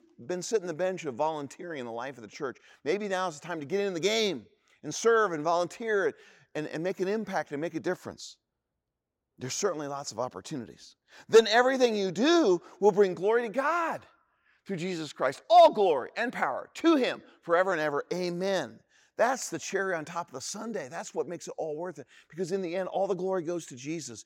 been sitting on the bench of volunteering in the life of the church, maybe now's the time to get in the game and serve and volunteer and, and make an impact and make a difference. There's certainly lots of opportunities. Then everything you do will bring glory to God through Jesus Christ, all glory and power to him, forever and ever. Amen. That's the cherry on top of the Sunday. That's what makes it all worth it. Because in the end, all the glory goes to Jesus,